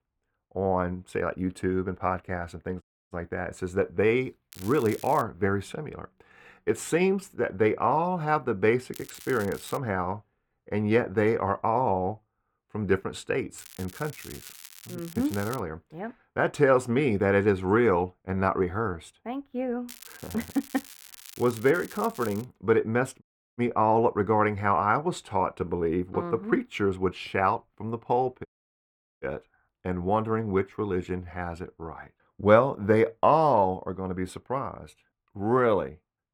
on say like youtube and podcasts and things like that it says that they really are very similar it seems that they all have the basic experience somehow and yet they are all from different states and countries Mm-hmm. Mentioned that earlier. Yep. That tells me that it is real and not rehearsed. Thank you. was very comforting, but it messed me all up regarding how I was taught to believe what mm-hmm. the preachers would shout from the pulpit and wondering which religion has it right. Well, they all are going to be surprised. Really?